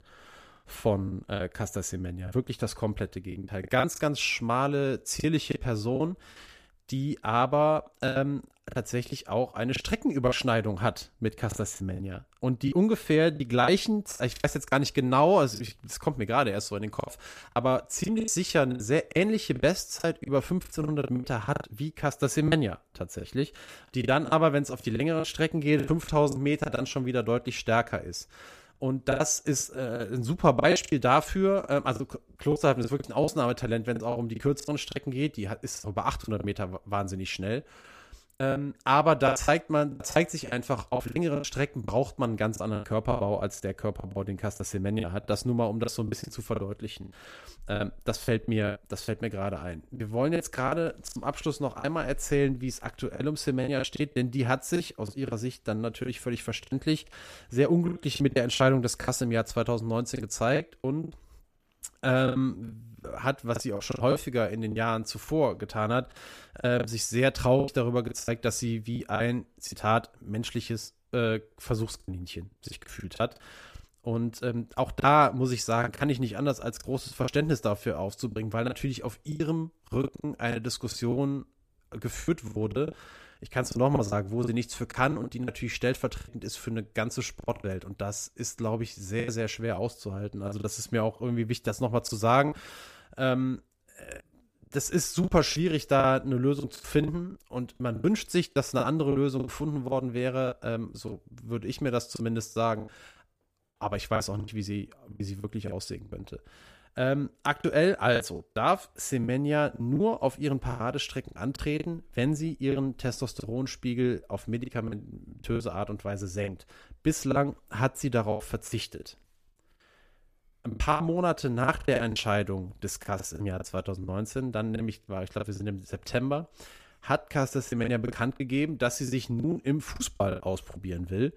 Von äh, Casta Semenya. Wirklich das komplette Gegenteil. Ganz, ganz schmale, zierliche Person, die aber ähm, tatsächlich auch eine Streckenüberschneidung hat mit Casta Semenya. Und die ungefähr die gleichen, ich weiß jetzt gar nicht genau, es also kommt mir gerade erst so in den Kopf, aber ziemlich sicher eine sehr ähnliche Bestzeit über 1500 Meter hat wie Casta Semenya tatsächlich. Die dann aber, wenn es auf die längeren Strecken geht, 5000 Meter dann schon wieder deutlich stärker ist. Und das ist äh, ein super Beispiel dafür, ähm, also Klosterheim ist wirklich ein Ausnahmetalent, wenn es auch um die kürzeren Strecken geht. Die hat, ist auch über 800 Meter wahnsinnig schnell. Aber da zeigt man, da zeigt sich einfach, auf längeren Strecken braucht man einen ganz anderen Körperbau als der Körperbau, den Casta Semenya hat. Das nur mal, um das so ein bisschen zu verdeutlichen. Das fällt mir, das fällt mir gerade ein. Wir wollen jetzt gerade zum Abschluss noch einmal erzählen, wie es aktuell um Semenya steht, denn die hat sich aus ihrer Sicht dann natürlich völlig verständlich sehr unglücklich mit der Entscheidung des Kass im Jahr 2019 gezeigt und ähm, hat, was sie auch schon häufiger in den Jahren zuvor getan hat, äh, sich sehr traurig darüber gezeigt, dass sie wie ein, Zitat, menschliches äh, Versuchskaninchen sich gefühlt hat. Und ähm, auch da muss ich sagen, kann ich nicht anders als großes Verständnis dafür aufzubringen, weil natürlich auf ihrem Rücken eine Diskussion geführt wurde. Ich kann es nur nochmal sagen, wo sie nichts für kann und die natürlich stellvertretend ist für eine ganze Sportwelt. Und das ist, glaube ich, sehr, sehr schwer auszuhalten. Also das ist mir auch irgendwie wichtig, das nochmal zu sagen. Ähm, das ist super schwierig, da eine Lösung zu finden. Und man wünscht sich, dass eine andere Lösung gefunden worden wäre. Ähm, so würde ich mir das zumindest sagen. Aber ich weiß auch nicht, wie sie, wie sie wirklich aussehen könnte. Ähm, aktuell also darf Semenya nur auf ihren Paradestrecken antreten, wenn sie ihren Testosteronspiegel auf medikamentöse Art und Weise senkt. Bislang hat sie darauf verzichtet. Ein paar Monate nach der Entscheidung des CAS im Jahr 2019, dann nämlich war, ich glaube wir sind im September hat Caster Semenya bekannt gegeben, dass sie sich nun im Fußball ausprobieren will